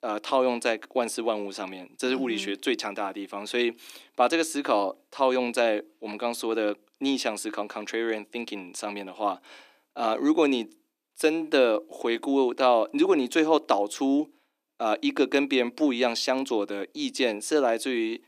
呃，套用在万事万物上面，这是物理学最强大的地方。嗯、所以把这个思考套用在我们刚,刚说的逆向思考 （contrarian thinking） 上面的话，啊、呃，如果你真的回顾到，如果你最后导出啊、呃、一个跟别人不一样相左的意见，是来自于